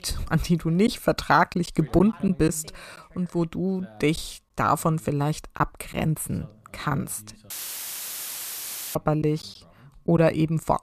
an die du nicht vertraglich gebunden bist und wo du dich davon vielleicht abgrenzen kannst. körperlich oder eben vor